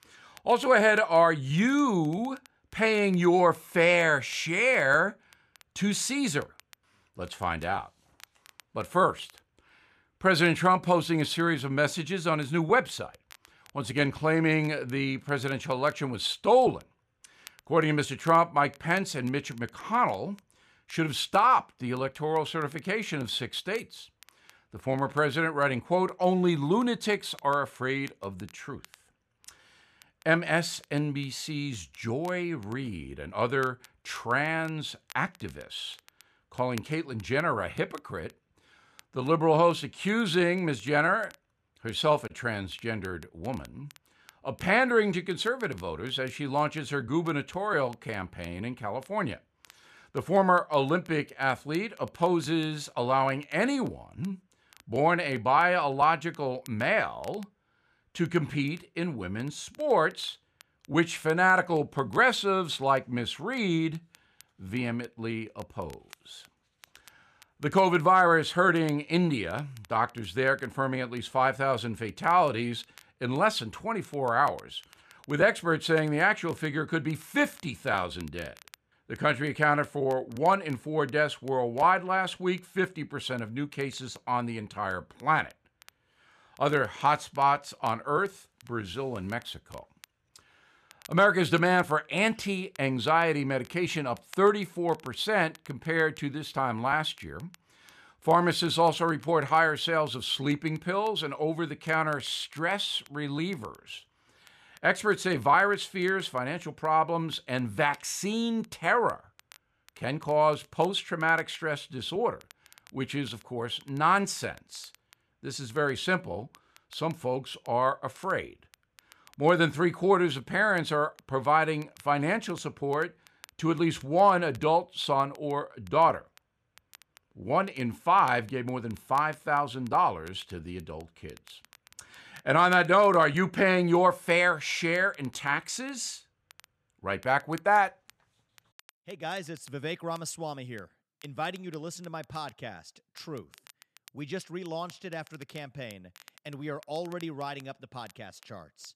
Also, ahead, are you paying your fair share to Caesar? Let's find out. But first, President Trump posting a series of messages on his new website, once again claiming the presidential election was stolen. According to Mr. Trump, Mike Pence, and Mitch McConnell, should have stopped the electoral certification of six states the former president writing quote only lunatics are afraid of the truth msnbc's joy reed and other trans activists calling caitlin jenner a hypocrite the liberal host accusing ms jenner herself a transgendered woman of pandering to conservative voters as she launches her gubernatorial campaign in california the former Olympic athlete opposes allowing anyone born a biological male to compete in women's sports, which fanatical progressives like Miss Reed vehemently oppose. The COVID virus hurting India, doctors there confirming at least 5000 fatalities in less than 24 hours, with experts saying the actual figure could be 50,000 dead. The country accounted for one in four deaths worldwide last week, 50% of new cases on the entire planet. Other hotspots on Earth, Brazil and Mexico. America's demand for anti-anxiety medication up 34% compared to this time last year. Pharmacists also report higher sales of sleeping pills and over-the-counter stress relievers. Experts say virus fears, financial problems, and vaccine terror can cause post traumatic stress disorder, which is, of course, nonsense. This is very simple. Some folks are afraid. More than three quarters of parents are providing financial support to at least one adult son or daughter. One in five gave more than $5,000 to the adult kids. And on that note, are you paying your fair share in taxes? Right back with that. Hey guys, it's Vivek Ramaswamy here, inviting you to listen to my podcast, Truth. We just relaunched it after the campaign, and we are already riding up the podcast charts.